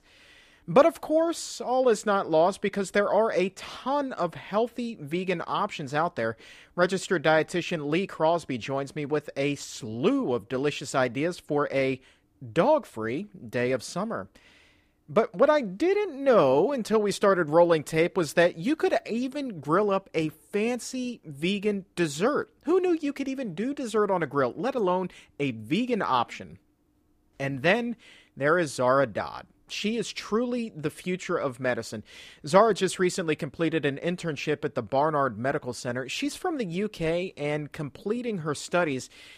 But of course, all is not lost because there are a ton of healthy vegan options out there. Registered dietitian Lee Crosby joins me with a slew of delicious ideas for a dog free day of summer. But what I didn't know until we started rolling tape was that you could even grill up a fancy vegan dessert. Who knew you could even do dessert on a grill, let alone a vegan option? And then there is Zara Dodd. She is truly the future of medicine. Zara just recently completed an internship at the Barnard Medical Center. She's from the UK and completing her studies.